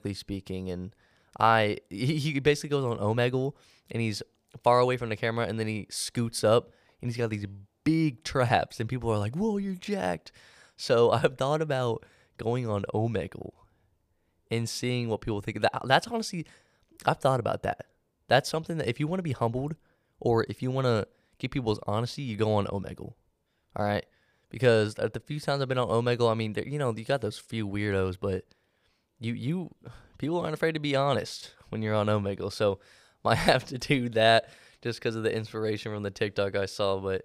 speaking. And I he basically goes on Omegle, and he's far away from the camera, and then he scoots up, and he's got these big traps, and people are like, "Whoa, you're jacked!" So I've thought about going on Omegle. And seeing what people think of that. That's honestly, I've thought about that. That's something that if you want to be humbled or if you want to get people's honesty, you go on Omegle. All right. Because at the few times I've been on Omegle, I mean, you know, you got those few weirdos, but you, you—you people aren't afraid to be honest when you're on Omega. So I might have to do that just because of the inspiration from the TikTok I saw. But